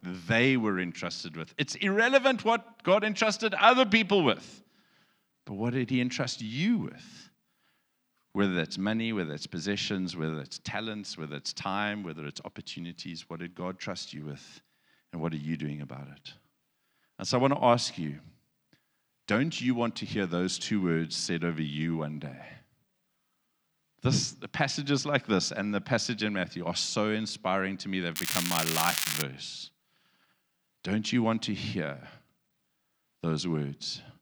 they were entrusted with. It's irrelevant what God entrusted other people with. But what did He entrust you with? Whether it's money, whether it's possessions, whether it's talents, whether it's time, whether it's opportunities, what did God trust you with? And what are you doing about it? And so I want to ask you. Don't you want to hear those two words said over you one day? This the passages like this and the passage in Matthew are so inspiring to me, they've become my life verse. Don't you want to hear those words?